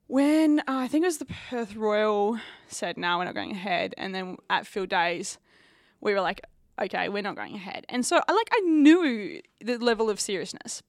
when oh, I think it was the Perth Royal said, "No, we're not going ahead," and then at Field Days, we were like, "Okay, we're not going ahead," and so I like I knew the level of seriousness,